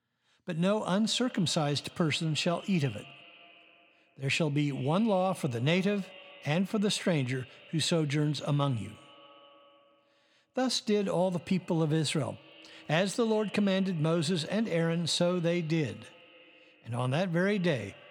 But no uncircumcised person shall eat of it. There shall be one law for the native and for the stranger who sojourns among you. Thus did all the people of Israel. As the Lord commanded Moses and Aaron, so they did. And on that very day,